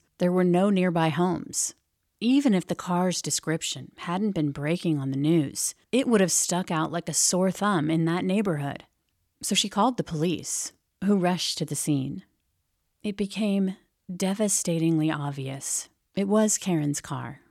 There were no nearby homes. Even if the car's description hadn't been breaking on the news, it would have stuck out like a sore thumb in that neighborhood. So she called the police, who rushed to the scene. It became devastatingly obvious it was Karen's car,